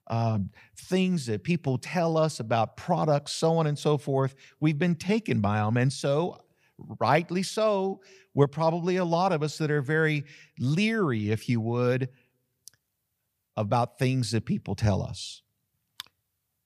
Um, things that people tell us about products, so on and so forth, we've been taken by them. And so, rightly so, we're probably a lot of us that are very leery, if you would, about things that people tell us.